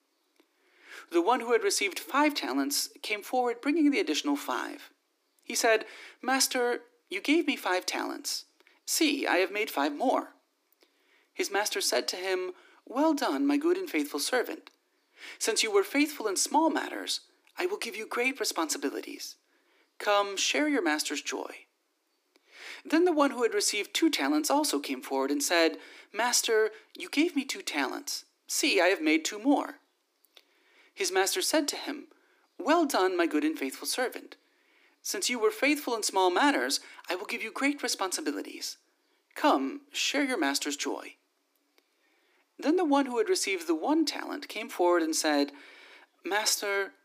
The one who had received five talents came forward bringing the additional five. He said, Master, you gave me five talents. See, I have made five more. His master said to him, Well done, my good and faithful servant. Since you were faithful in small matters, I will give you great responsibilities. Come, share your master's joy. Then the one who had received two talents also came forward and said, Master, you gave me two talents. See, I have made two more. His master said to him, Well done, my good and faithful servant. Since you were faithful in small matters, I will give you great responsibilities. Come, share your master's joy. Then the one who had received the one talent came forward and said, Master,